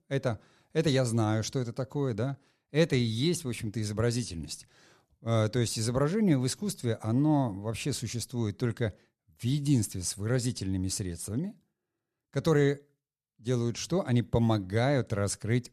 это, это я знаю, что это такое, да, это и есть, в общем-то, изобразительность. То есть изображение в искусстве, оно вообще существует только в единстве с выразительными средствами, которые делают что? Они помогают раскрыть